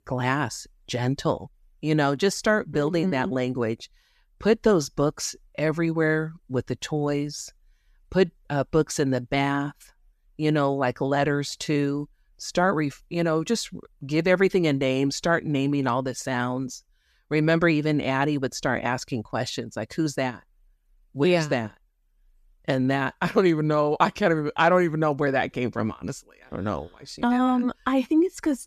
glass gentle you know just start building that mm-hmm. language put those books everywhere with the toys put uh, books in the bath you know like letters to start ref- you know just r- give everything a name start naming all the sounds remember even addie would start asking questions like who's that where's yeah. that and that I don't even know. I can't. even I don't even know where that came from. Honestly, I don't know why she. Um, that. I think it's because